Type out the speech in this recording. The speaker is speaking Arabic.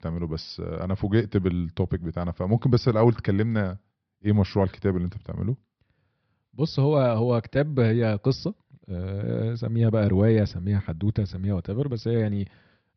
بس انا فوجئت بالتوبيك بتاعنا فممكن بس الاول تكلمنا ايه مشروع الكتاب اللي انت بتعمله بص هو هو كتاب هي قصه سميها بقى روايه سميها حدوته سميها وتبر بس هي يعني